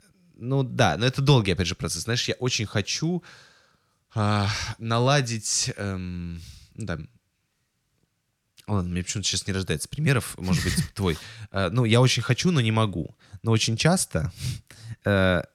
Э, ну да, но это долгий, опять же, процесс. Знаешь, я очень хочу э, наладить... Э, э, да. Ладно, мне почему-то сейчас не рождается примеров, может быть, <с твой. <с э, ну, я очень хочу, но не могу. Но очень часто э,